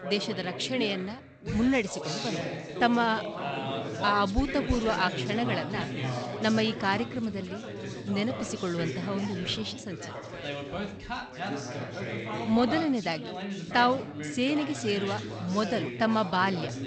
ದೇಶದ ರಕ್ಷಣೆಯನ್ನ ಮುನ್ನಡೆಸಿಕೊಂಡು ಬಂದವರು ತಮ್ಮ ಆ ಅಭೂತಪೂರ್ವ ಆ ಕ್ಷಣಗಳನ್ನು ನಮ್ಮ ಈ ಕಾರ್ಯಕ್ರಮದಲ್ಲಿ ನೆನಪಿಸಿಕೊಳ್ಳುವಂತಹ ಒಂದು ವಿಶೇಷ ಸಂಚಿಕೆ ಮೊದಲನೇದಾಗಿ ತಾವು ಸೇನೆಗೆ ಸೇರುವ ಮೊದಲು ತಮ್ಮ ಬಾಲ್ಯ